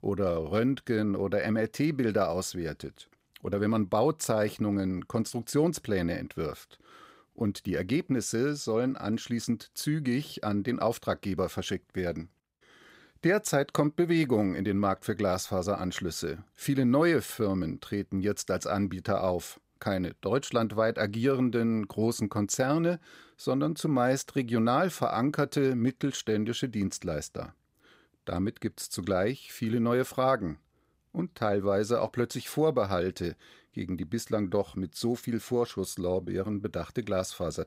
oder Röntgen oder MLT-Bilder auswertet, oder wenn man Bauzeichnungen, Konstruktionspläne entwirft. Und die Ergebnisse sollen anschließend zügig an den Auftraggeber verschickt werden. Derzeit kommt Bewegung in den Markt für Glasfaseranschlüsse. Viele neue Firmen treten jetzt als Anbieter auf. Keine deutschlandweit agierenden großen Konzerne, sondern zumeist regional verankerte mittelständische Dienstleister. Damit gibt es zugleich viele neue Fragen und teilweise auch plötzlich Vorbehalte gegen die bislang doch mit so viel Vorschusslorbeeren bedachte